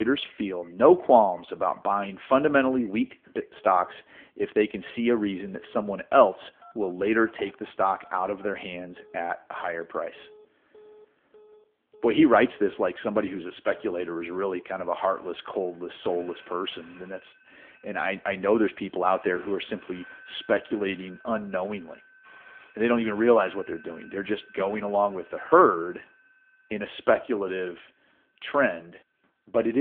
feel no qualms about buying fundamentally weak stocks if they can see a reason that someone else will later take the stock out of their hands at a higher price boy he writes this like somebody who's a speculator is really kind of a heartless coldless soulless person I and mean, that's and i i know there's people out there who are simply speculating unknowingly and they don't even realize what they're doing they're just going along with the herd in a speculative trend but it